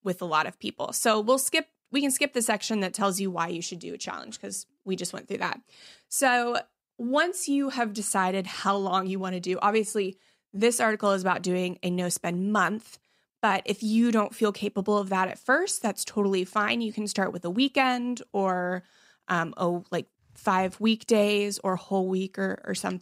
with a lot of people so we'll skip we can skip the section that tells you why you should do a challenge because we just went through that so once you have decided how long you want to do obviously this article is about doing a no spend month but if you don't feel capable of that at first, that's totally fine. You can start with a weekend or oh, um, like five weekdays or a whole week or, or